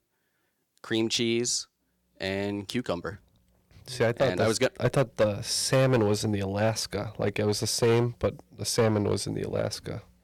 Cream cheese and cucumber. See I thought I, was go- I thought the salmon was in the Alaska. Like it was the same, but the salmon was in the Alaska.